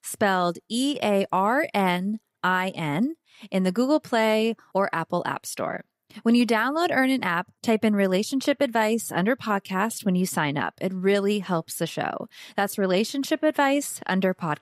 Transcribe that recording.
spelled E-A-R-N-I-N, in the Google Play or Apple App Store. When you download Earnin app, type in Relationship Advice under podcast when you sign up. It really helps the show. That's Relationship Advice under